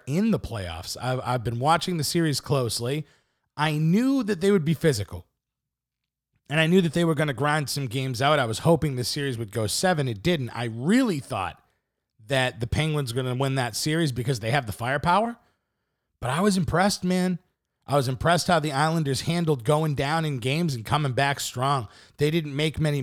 in the playoffs. I've I've been watching the series closely. I knew that they would be physical, and I knew that they were going to grind some games out. I was hoping the series would go seven. It didn't. I really thought that the Penguins were going to win that series because they have the firepower. But I was impressed, man. I was impressed how the Islanders handled going down in games and coming back strong. They didn't make many